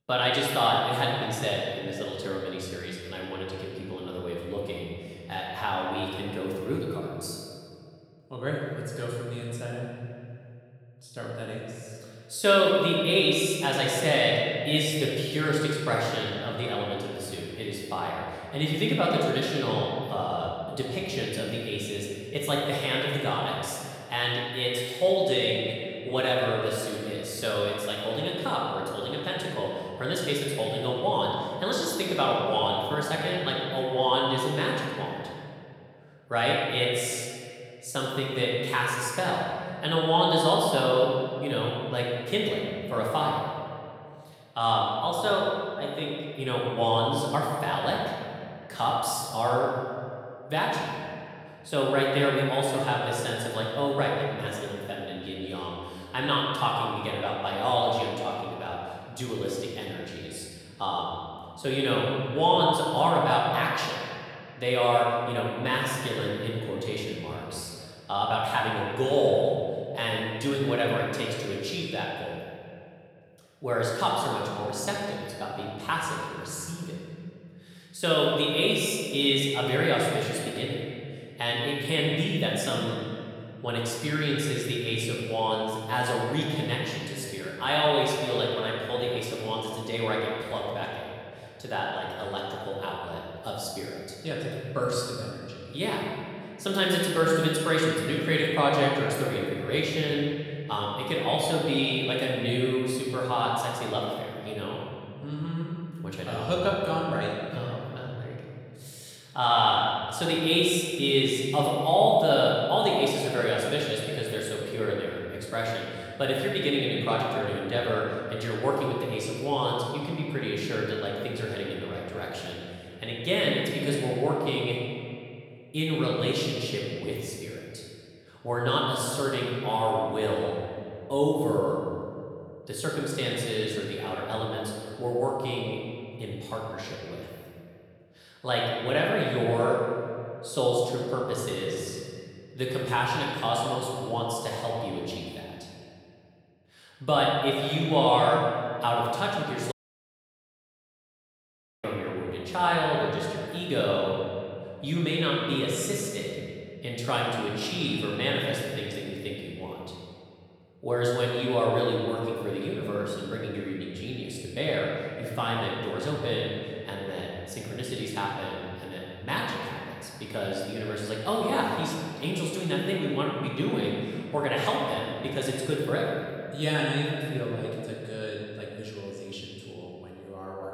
but I just thought it hadn't been said in this little tarot mini series and I wanted to give people another way of looking at how we can go through the cards Well great let's go from the inside out start with that ace. So the ace, as I said. Is the purest expression of the element of the suit. It is fire. And if you think about the traditional uh, depictions of the aces, it's like the hand of the goddess and it's holding whatever the suit is. So it's like holding a cup or it's holding a pentacle or in this case, it's holding a wand. And let's just think about a wand for a second. Like a wand is a magic wand, right? It's something that casts a spell. And a wand is also, you know, like kindling for a fire. Um, also, I think, you know, wands are phallic, cups are vaginal. So, right there, we also have this sense of like, oh, right, like masculine, feminine, yin, yang. I'm not talking again about biology, I'm talking about dualistic energies. Um, so, you know, wands are about action. They are, you know, masculine in quotation marks, uh, about having a goal and doing whatever it takes to achieve that goal whereas cups are much more receptive it's about being passive and receiving so the ace is a very auspicious beginning and it can be that some one experiences the ace of wands as a reconnection to spirit i always feel like when i pull the ace of wands it's a day where i get plugged back in to that like electrical outlet of spirit yeah it's like a burst of energy yeah Sometimes it's a burst of inspiration, it's a new creative project or it's the reinvigoration. Um, it could also be like a new super hot sexy love affair, you know. mm mm-hmm. Mhm, which I know. A hookup gone right. Oh, well, there you go. Uh, so the ace is of all the all the aces are very auspicious because they're so pure in their expression. But if you're beginning a new project or a new endeavor and you're working with the ace of wands, you can be pretty assured that like things are heading in the right direction. And again, it's because we're working in relationship with spirit, we're not asserting our will over the circumstances or the outer elements. We're working in partnership with, like, whatever your soul's true purpose is, the compassionate cosmos wants to help you achieve that. But if you are out of touch with your soul's from your wounded child or just your ego, you may not be assisted in trying to achieve or manifest the things that you think you want. Whereas when you are really working for the universe and bringing your unique genius to bear, you find that doors open and that synchronicities happen and that magic happens because the universe is like, "Oh yeah, he's angels doing that thing we wanted to be doing. We're gonna help him because it's good for everybody." Yeah, and I even feel like it's a good like visualization tool when you are